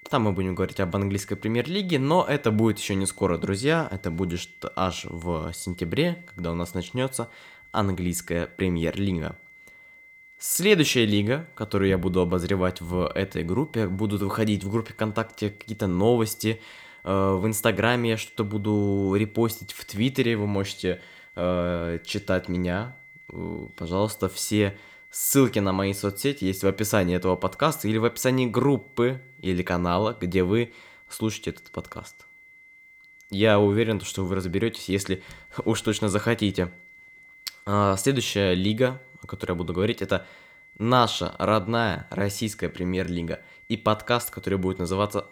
Там мы будем говорить об английской премьер-лиге, но это будет еще не скоро, друзья. Это будет аж в сентябре, когда у нас начнется английская премьер-лига. Следующая лига, которую я буду обозревать в этой группе, будут выходить в группе ВКонтакте какие-то новости. В Инстаграме я что-то буду репостить, в Твиттере вы можете читать меня пожалуйста, все ссылки на мои соцсети есть в описании этого подкаста или в описании группы или канала, где вы слушаете этот подкаст. Я уверен, что вы разберетесь, если уж точно захотите. А, следующая лига, о которой я буду говорить, это наша родная российская премьер-лига и подкаст, который будет называться